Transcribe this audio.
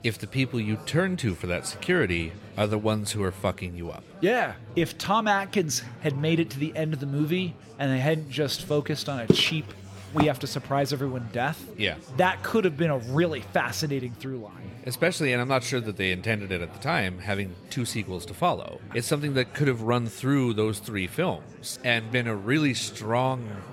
if the people you turn to for that security are the ones who are fucking you up? Yeah. If Tom Atkins had made it to the end of the movie and they hadn't just focused on a cheap we have to surprise everyone to death. Yeah. That could have been a really fascinating through line. Especially, and I'm not sure that they intended it at the time, having two sequels to follow. It's something that could have run through those three films and been a really strong